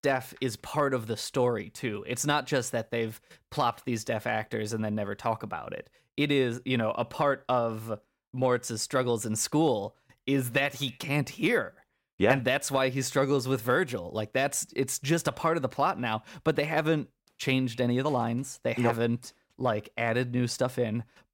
deaf is part of the story too it's not just that they've plopped these deaf actors and then never talk about it it is you know a part of moritz's struggles in school is that he can't hear yeah and that's why he struggles with virgil like that's it's just a part of the plot now but they haven't changed any of the lines they yeah. haven't like added new stuff in